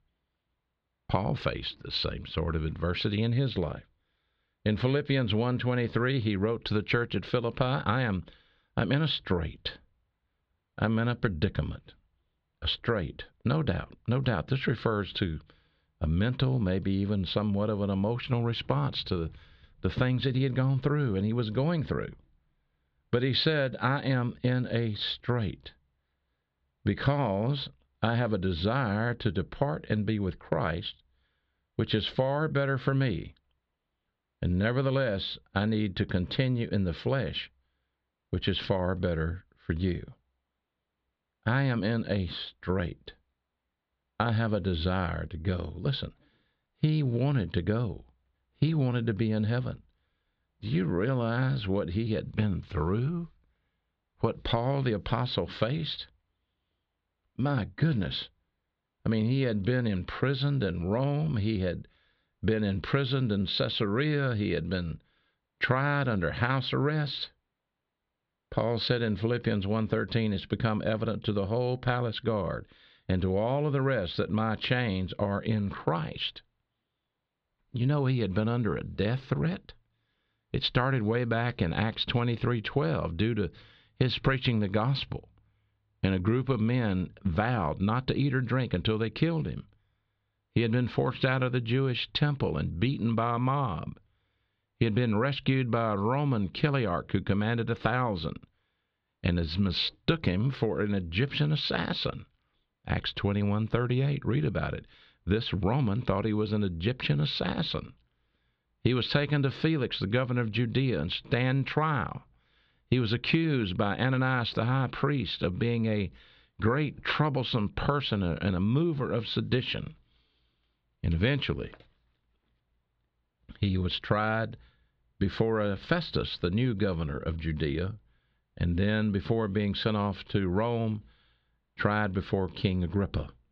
paul faced the same sort of adversity in his life in philippians one twenty three he wrote to the church at philippi i am i'm in a strait i'm in a predicament a strait no doubt no doubt this refers to. A mental, maybe even somewhat of an emotional response to the the things that he had gone through and he was going through. But he said, I am in a strait because I have a desire to depart and be with Christ, which is far better for me. And nevertheless, I need to continue in the flesh, which is far better for you. I am in a strait. I have a desire to go. Listen, he wanted to go. He wanted to be in heaven. Do you realize what he had been through? What Paul the apostle faced? My goodness, I mean, he had been imprisoned in Rome. He had been imprisoned in Caesarea. He had been tried under house arrest. Paul said in Philippians one thirteen, "It's become evident to the whole palace guard." and to all of the rest that my chains are in christ you know he had been under a death threat it started way back in acts twenty three twelve due to his preaching the gospel and a group of men vowed not to eat or drink until they killed him. he had been forced out of the jewish temple and beaten by a mob he had been rescued by a roman kiliarch who commanded a thousand and has mistook him for an egyptian assassin. Acts 21:38 read about it this Roman thought he was an Egyptian assassin he was taken to Felix the governor of Judea and stand trial he was accused by Ananias the high priest of being a great troublesome person and a mover of sedition and eventually he was tried before Festus the new governor of Judea and then before being sent off to Rome Tried before King Agrippa.